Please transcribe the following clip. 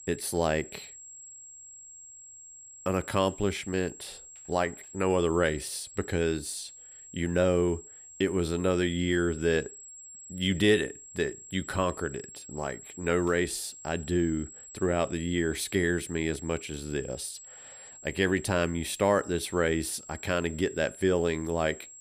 it's like an accomplishment like no other race because you know it was another year that you did it, that you conquered it. Like, no race I do throughout the year scares me as much as this. Like, every time you start this race, I kind of get that feeling like,